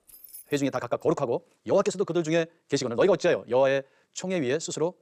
회중이 다 각각 거룩하고 여하께서도 그들 중에 계시거늘 너희가 어찌하여 여하의 총에 위해 스스로